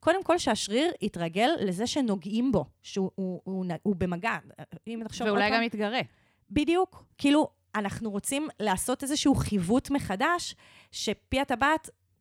קודם כל שהשריר יתרגל לזה שנוגעים בו, שהוא הוא, הוא, הוא במגע. אם ואולי אותו. גם יתגרה. בדיוק. כאילו... אנחנו רוצים לעשות איזשהו חיווט מחדש, שפי הטבעת